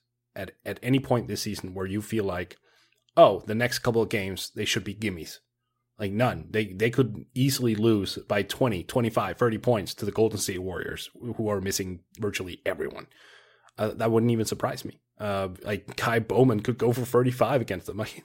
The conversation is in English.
at, at any point this season where you feel like, oh, the next couple of games, they should be gimmies? Like none. They, they could easily lose by 20, 25, 30 points to the Golden State Warriors, who are missing virtually everyone. Uh, that wouldn't even surprise me. Uh, like Kai Bowman could go for 35 against them,